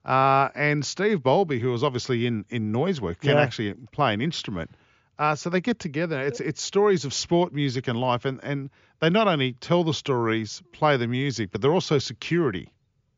uh, and steve bolby, who was obviously in, in noise work, can yeah. actually play an instrument. Uh, so they get together. It's, it's stories of sport, music and life, and and they not only tell the stories, play the music, but they're also security.